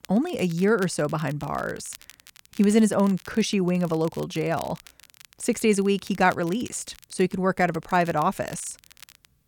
only a year or so behind bars. He was in his own cushy wing of a local jail. Six days a week, he got released so he could work out of a private office.